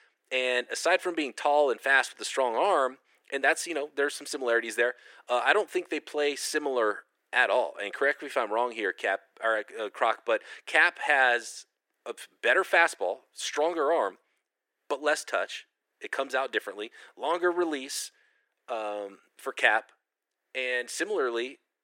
And aside from being tall and fast with a strong arm, and that's you know, there's some similarities there. Uh, I don't think they play similar at all. And correct me if I'm wrong here, Cap or uh, Croc, but Cap has a better fastball, stronger arm, but less touch." It comes out differently. Longer release um, for Cap. And similarly,